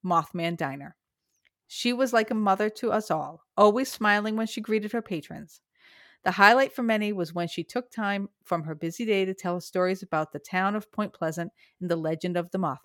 Mothman Diner. She was like a mother to us all, always smiling when she greeted her patrons. The highlight for many was when she took time from her busy day to tell stories about the town of Point Pleasant and the legend of the